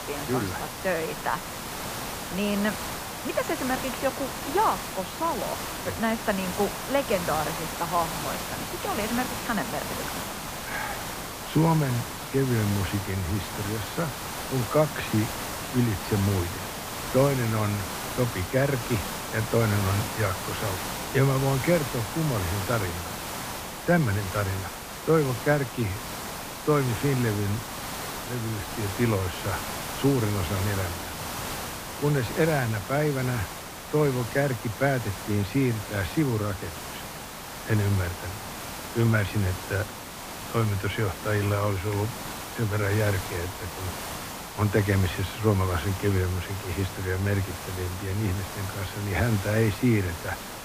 Kyllä. kanssa töitä. Niin mitä se esimerkiksi joku Jaakko Salo Joo. näistä niinku legendaarisista hahmoista niin mikä oli esimerkiksi hänen merkityksensä? Suomen kevyen musiikin historiassa on kaksi ylitse muiden. Toinen on Topi Kärki ja toinen on Jaakko Salo. Ja mä voin kertoa kummallisen tarinan. Tämmöinen tarina. Toivo Kärki toimi Finlevyn levyyhtiötiloissa suurin osan elämäänsä. Kunnes eräänä päivänä Toivo Kärki päätettiin siirtää sivurakennukseen. En ymmärtänyt. Ymmärsin, että toimitusjohtajilla olisi ollut sen verran järkeä, että kun on tekemisessä suomalaisen kevyen musiikin historian merkittävimpien ihmisten kanssa, niin häntä ei siirretä